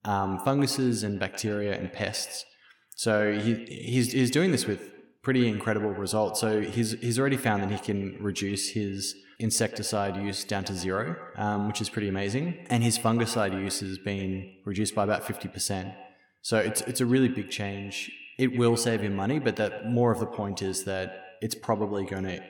um, funguses and bacteria and pests. So he he's, he's doing this with pretty incredible results. So he's he's already found that he can reduce his insecticide use down to zero, um, which is pretty amazing. And his fungicide use has been reduced by about fifty percent. So it's it's a really big change. It will save him money, but that more of the point is that it's probably going to